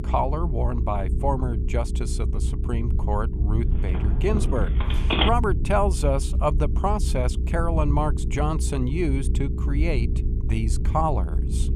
collar worn by former Justice of the Supreme Court Ruth Bader Ginsburg. Robert tells us of the process Carolyn Marks Johnson used to create these collars.